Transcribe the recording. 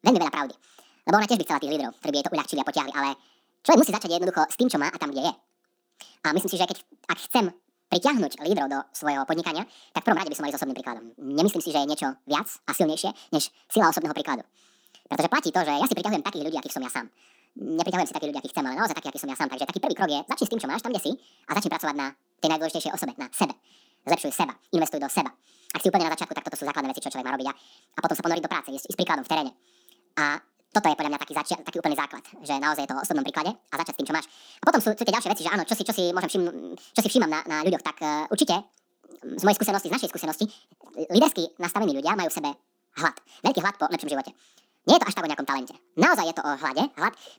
veľmi veľa pravdy. Lebo ona tiež by chcela tých lídrov, ktorí by jej to uľahčili a potiahli, ale človek musí začať jednoducho s tým, čo má a tam, kde je. A myslím si, že keď, ak chcem priťahnuť lídrov do svojho podnikania, tak v prvom rade by som mali s osobným príkladom. Nemyslím si, že je niečo viac a silnejšie, než sila osobného príkladu. Pretože platí to, že ja si priťahujem takých ľudí, akých som ja sám. Nepriťahujem si takých ľudí, akých chcem, ale naozaj takých, akých som ja sám. Takže taký prvý krok je začni s tým, čo máš, tam, kde si, a začni pracovať na tej najdôležitejšej osobe, na sebe. Zlepšuj seba, investuj do seba. Ak si úplne na začiatku, tak toto sú základné veci, čo človek má robiť a, a potom sa ponoriť do práce, ísť s príkladom v teréne. A toto je podľa mňa taký, začia, taký úplný základ, že naozaj je to o osobnom príklade a začať s tým, čo máš. A potom sú, sú tie ďalšie veci, že áno, čo si, čo si všímam na, na ľuďoch, tak určite z mojej skúsenosti, z našej skúsenosti, lidersky nastavení ľudia majú v sebe hlad. Veľký hlad po lepšom živote. Nie je to až tak o nejakom talente. Naozaj je to o hlade. Hlad